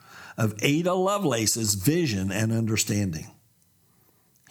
of Ada Lovelace's vision and understanding.